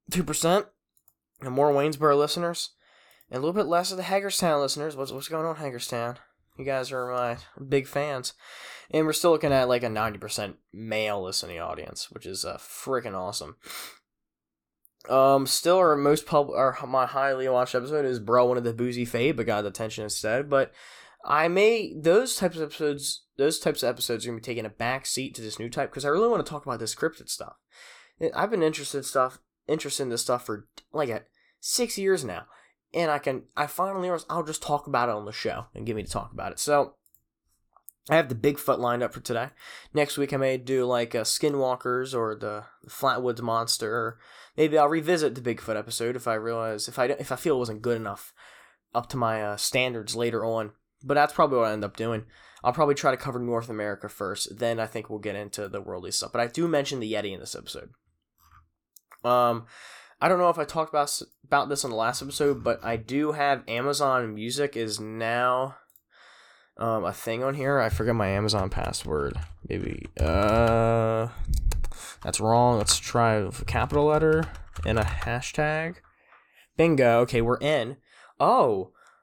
2 percent and more Waynesboro listeners and a little bit less of the Hagerstown listeners what's what's going on Hagerstown you guys are my big fans and we're still looking at like a 90% male listening audience which is a uh, freaking awesome um still our most pub- our my highly watched episode is bro one of the boozy fade but got the attention instead but i may those types of episodes those types of episodes are going to be taking a back seat to this new type cuz i really want to talk about this cryptid stuff I've been interested in stuff interested in this stuff for like a, six years now, and I can I finally I'll just talk about it on the show and get me to talk about it. So I have the Bigfoot lined up for today. Next week I may do like uh, Skinwalkers or the Flatwoods Monster. Or maybe I'll revisit the Bigfoot episode if I realize if I don't, if I feel it wasn't good enough up to my uh, standards later on. But that's probably what I end up doing. I'll probably try to cover North America first. Then I think we'll get into the worldly stuff. But I do mention the Yeti in this episode. Um, I don't know if I talked about about this on the last episode, but I do have Amazon Music is now um, a thing on here. I forget my Amazon password. Maybe uh, that's wrong. Let's try a capital letter and a hashtag. Bingo! Okay, we're in. Oh,